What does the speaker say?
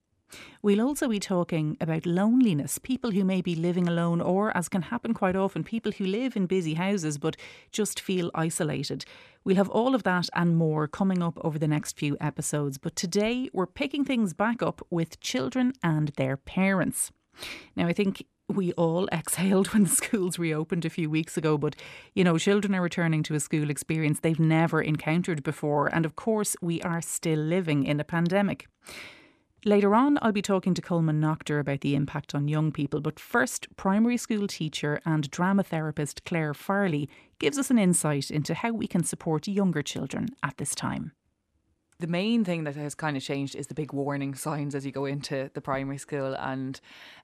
We'll also be talking about loneliness, people who may be living alone or as can happen quite often people who live in busy houses but just feel isolated. We'll have all of that and more coming up over the next few episodes, but today we're picking things back up with children and their parents. Now I think we all exhaled when the schools reopened a few weeks ago, but you know, children are returning to a school experience they've never encountered before. And of course, we are still living in a pandemic. Later on, I'll be talking to Coleman Nocter about the impact on young people. But first, primary school teacher and drama therapist Claire Farley gives us an insight into how we can support younger children at this time the main thing that has kind of changed is the big warning signs as you go into the primary school and